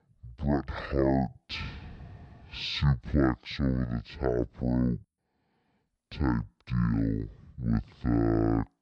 Bret Hart suplex over the top rope type deal with uh,